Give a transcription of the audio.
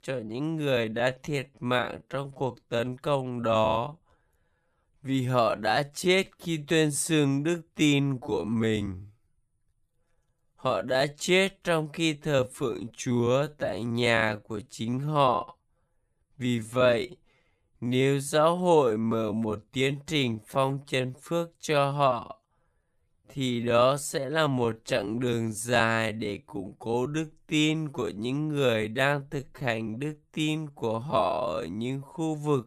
cho những người đã thiệt mạng trong cuộc tấn công đó, vì họ đã chết khi tuyên sương đức tin của mình. họ đã chết trong khi thờ phượng Chúa tại nhà của chính họ. vì vậy, nếu giáo hội mở một tiến trình phong chân phước cho họ, thì đó sẽ là một chặng đường dài để củng cố đức tin của những người đang thực hành đức tin của họ ở những khu